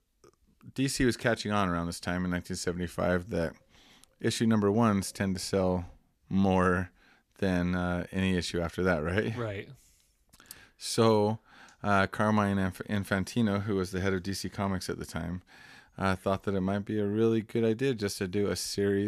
DC was catching on around this time in 1975 that issue number ones tend to sell more than uh, any issue after that, right? Right. So uh, Carmine Inf- Infantino, who was the head of DC Comics at the time, I thought that it might be a really good idea just to do a